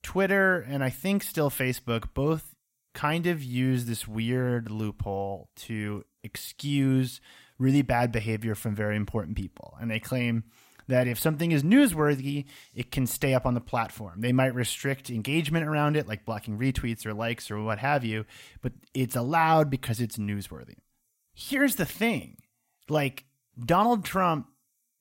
Twitter and I think still Facebook both kind of use this weird loophole to excuse really bad behavior from very important people. And they claim that if something is newsworthy it can stay up on the platform they might restrict engagement around it like blocking retweets or likes or what have you but it's allowed because it's newsworthy here's the thing like donald trump